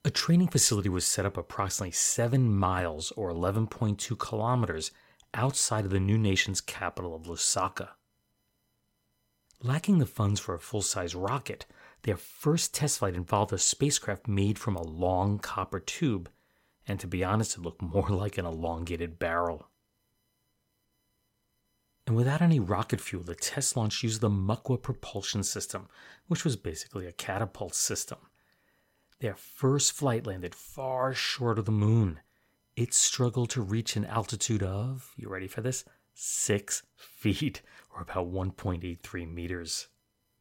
A training facility was set up approximately 7 miles or 11.2 kilometers outside of the new nation's capital of Lusaka. Lacking the funds for a full-size rocket, their first test flight involved a spacecraft made from a long copper tube, and to be honest, it looked more like an elongated barrel. And without any rocket fuel, the test launch used the Mukwa propulsion system, which was basically a catapult system. Their first flight landed far short of the moon. It struggled to reach an altitude of, you ready for this? 6 feet, or about 1.83 meters.